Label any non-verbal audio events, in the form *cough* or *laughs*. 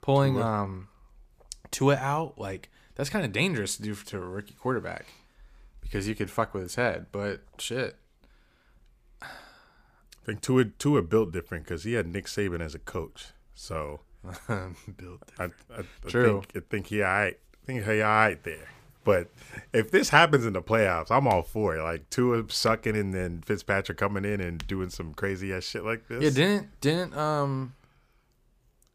Pulling Tua, um, Tua out like that's kind of dangerous to do to a rookie quarterback because you could fuck with his head, but shit. I think Tua Tua built different cuz he had Nick Saban as a coach. So *laughs* built different. I, I, I, True. Think, I think he yeah, I I think hey, all right there. But if this happens in the playoffs, I'm all for it. Like Tua sucking and then Fitzpatrick coming in and doing some crazy ass shit like this. Yeah, didn't didn't um